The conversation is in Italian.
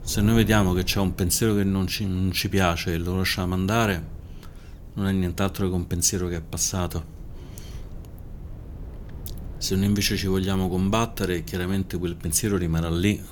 Se noi vediamo che c'è un pensiero che non ci, non ci piace e lo lasciamo andare, non è nient'altro che un pensiero che è passato. Se noi invece ci vogliamo combattere, chiaramente quel pensiero rimarrà lì